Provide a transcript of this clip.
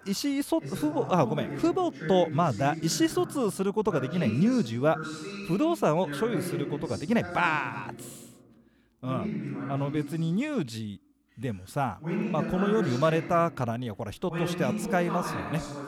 石父母、あごめん、父母とまだ意思疎通することができない乳児は、不動産を所有することができない、バーっつ。うん、あの別に乳児でもさ、まあ、この世に生まれたからには、これは人として扱いますよね。